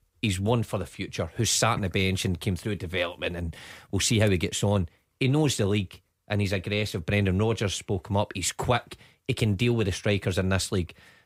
one for the future who's sat in the bench and came through development. And we'll see how he gets on. He knows the league. And he's aggressive Brendan Rodgers spoke him up He's quick He can deal with the strikers In this league